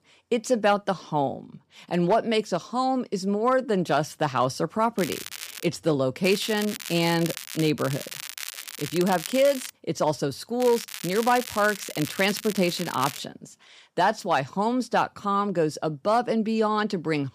it's about the home. And what makes a home is more than just the house or property, it's the location and neighborhood. If you have kids, it's also schools, nearby parks, and transportation options. That's why homes.com goes above and beyond to bring